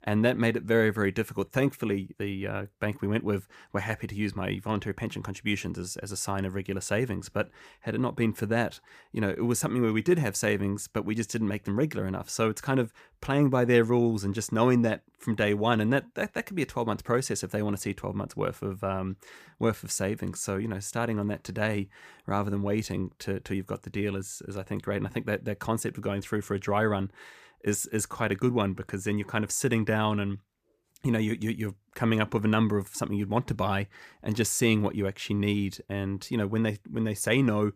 and that made it very, very difficult. thankfully, the uh, bank we went with were happy to use my voluntary pension contributions as, as a sign of regular savings. but had it not been for that, you know, it was something where we did have savings, but we just didn't make them regular enough. so it's kind of playing by their rules and just knowing that from day one and that that, that could be a 12-month process if they want to see 12 months worth of um, worth of savings. so, you know, starting on that today rather than waiting to, till you've got the deal is, is, i think, great. and i think that, that concept of going through for a dry run is, is quite a good one because then you're kind of sitting down and you know you you're coming up with a number of something you'd want to buy and just seeing what you actually need and you know when they when they say no